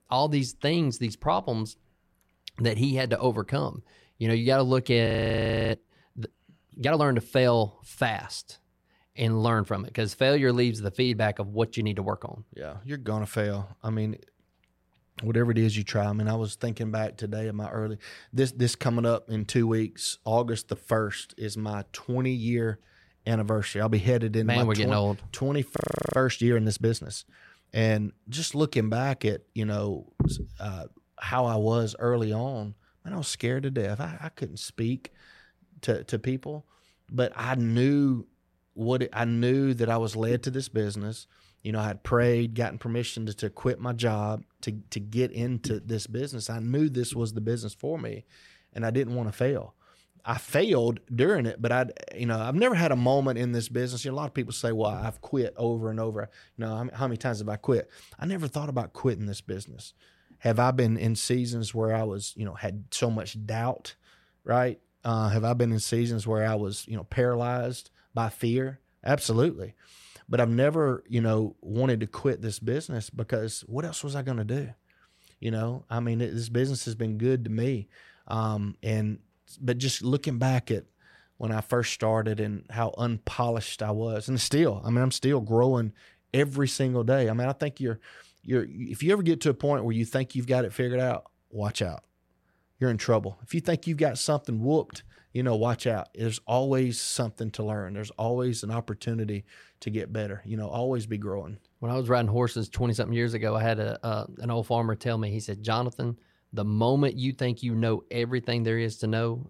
all these things, these problems that he had to overcome. You know, you got to look at, got to learn to fail fast and learn from it because failure leaves the feedback of what you need to work on. Yeah, you're going to fail. I mean, whatever it is you try. I mean, I was thinking back today of my early – this this coming up in two weeks, August the 1st, is my 20-year anniversary. I'll be headed in man, my we're 20, getting old. 21st year in this business. And just looking back at, you know, uh, how I was early on, man, I was scared to death. I, I couldn't speak to to people but i knew what it, i knew that i was led to this business you know i had prayed gotten permission to, to quit my job to to get into this business i knew this was the business for me and i didn't want to fail i failed during it but i you know i've never had a moment in this business you know, a lot of people say well i've quit over and over you know I mean, how many times have i quit i never thought about quitting this business have i been in seasons where i was you know had so much doubt right uh, have i been in seasons where i was you know paralyzed by fear absolutely but i've never you know wanted to quit this business because what else was i going to do you know i mean it, this business has been good to me um and but just looking back at when i first started and how unpolished i was and still i mean i'm still growing every single day i mean i think you're you're if you ever get to a point where you think you've got it figured out watch out you're in trouble. If you think you've got something whooped, you know, watch out. There's always something to learn. There's always an opportunity to get better. You know, always be growing. When I was riding horses twenty something years ago, I had a uh, an old farmer tell me. He said, Jonathan, the moment you think you know everything there is to know